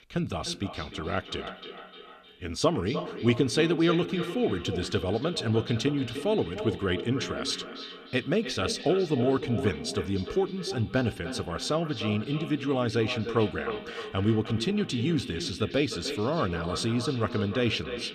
can thus be counteracted. In summary, we can say that we are looking forward to this development and will continue to follow it with great interest. It makes us all the more convinced of the importance and benefits of our salvagine individualization program, and we will continue to use this as the basis for our analyses and recommendations.